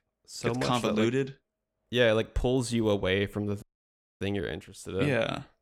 so gets convoluted that, like, yeah it, like pulls you away from the thing you're interested in yeah